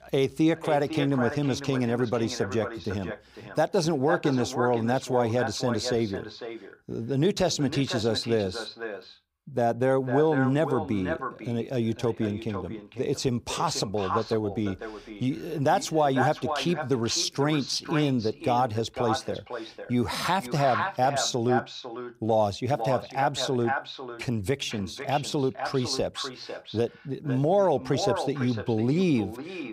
a theocratic kingdom with him as king and everybody subjected to him. That doesn't work in this world, and that's why he had to send a savior. The New Testament teaches us this that there will never be an, a, a utopian kingdom it's impossible that there would be you, and that's why you have to keep the restraints in that god has placed there you have to have absolute laws you have to have absolute convictions absolute precepts that moral precepts that you believe